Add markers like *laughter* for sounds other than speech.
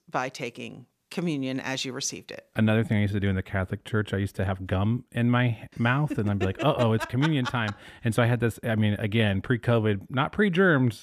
by taking. Communion as you received it. Another thing I used to do in the Catholic Church, I used to have gum in my mouth, and I'd be like, *laughs* "Oh, it's communion time!" And so I had this. I mean, again, pre-COVID, not pre-germs.